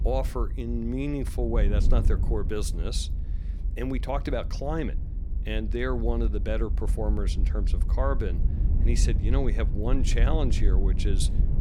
Offer in meaningful way. That's not their core business. And we talked about climate, and they're one of the better performers in terms of carbon. And he said, you know, we have one challenge here, which is